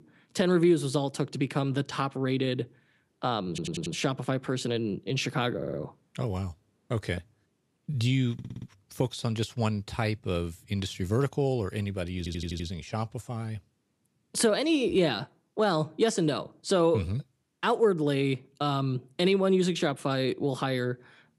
10 reviews was all it took to become the top rated um, Shopify person in, in Chicago. Oh, wow. Okay. Do you focus on just one type of industry vertical or anybody using Shopify? So, any, yeah. Well, yes and no. So, mm-hmm. outwardly, um, anyone using Shopify will hire.